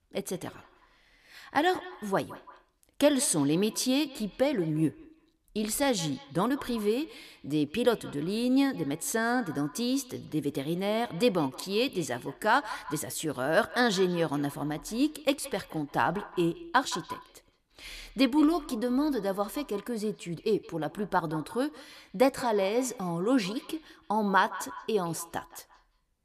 etc. Alors voyons. Quels sont les métiers qui paient le mieux Il s'agit, dans le privé, des pilotes de ligne, des médecins, des dentistes, des vétérinaires, des banquiers, des avocats, des assureurs, ingénieurs en informatique, experts comptables et architectes. Des boulots qui demandent d'avoir fait quelques études et, pour la plupart d'entre eux, d'être à l'aise en logique, en maths et en stats.